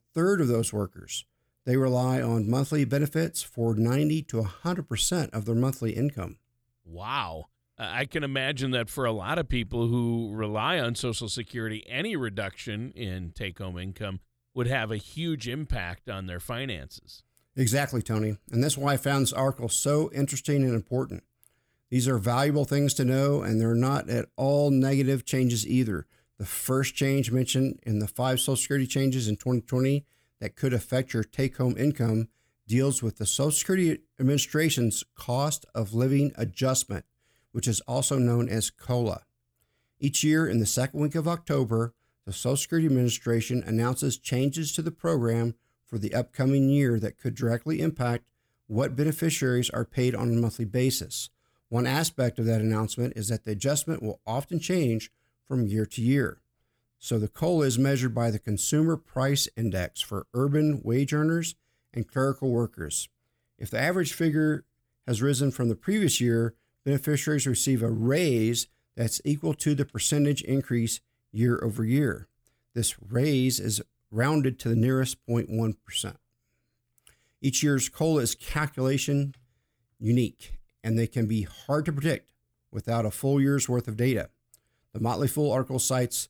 third of those workers. They rely on monthly benefits for 90 to 100 percent of their monthly income. Wow. I can imagine that for a lot of people who rely on Social Security, any reduction in take home income would have a huge impact on their finances. Exactly, Tony. And that's why I found this article so interesting and important. These are valuable things to know, and they're not at all negative changes either. The first change mentioned in the five Social Security changes in 2020 that could affect your take home income deals with the Social Security Administration's cost of living adjustment. Which is also known as COLA. Each year in the second week of October, the Social Security Administration announces changes to the program for the upcoming year that could directly impact what beneficiaries are paid on a monthly basis. One aspect of that announcement is that the adjustment will often change from year to year. So the COLA is measured by the Consumer Price Index for urban wage earners and clerical workers. If the average figure has risen from the previous year, Beneficiaries receive a raise that's equal to the percentage increase year over year. This raise is rounded to the nearest 0.1%. Each year's COLA is calculation unique, and they can be hard to predict without a full year's worth of data. The Motley Fool article cites